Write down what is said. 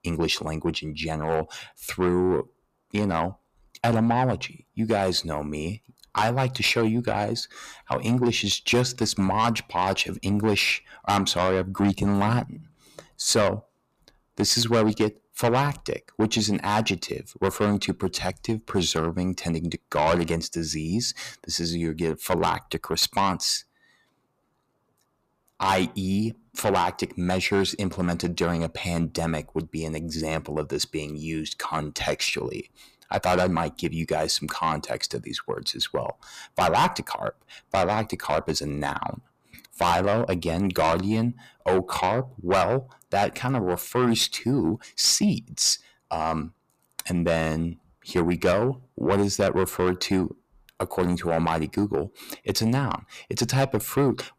English language in general through, you know, etymology. You guys know me. I like to show you guys how English is just this modge podge of English. I'm sorry, of Greek and Latin. So, this is where we get. Phylactic, which is an adjective referring to protective, preserving, tending to guard against disease. This is your phylactic response. I.e., phylactic measures implemented during a pandemic would be an example of this being used contextually. I thought I might give you guys some context of these words as well. Phylacticarp, phylacticarp is a noun. Philo, again, guardian. Ocarp, well. That kind of refers to seeds um, and then here we go. what is that referred to according to Almighty Google? it's a noun. it's a type of fruit